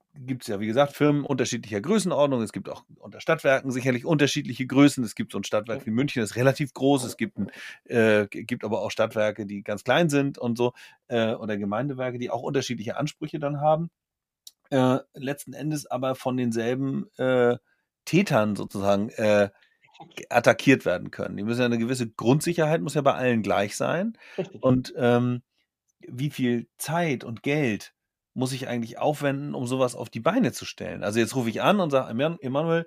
gibt es ja, wie gesagt, Firmen unterschiedlicher Größenordnung, es gibt auch unter Stadtwerken sicherlich unterschiedliche Größen, es gibt so ein Stadtwerk okay. wie München, das ist relativ groß, es gibt ein, äh, gibt aber auch Stadtwerke, die ganz klein sind und so, äh, oder Gemeindewerke, die auch unterschiedliche Ansprüche dann haben, äh, letzten Endes aber von denselben äh, Tätern sozusagen äh, attackiert werden können. Die müssen ja eine gewisse Grundsicherheit, muss ja bei allen gleich sein und ähm, wie viel Zeit und Geld muss ich eigentlich aufwenden, um sowas auf die Beine zu stellen? Also jetzt rufe ich an und sage, "Emmanuel,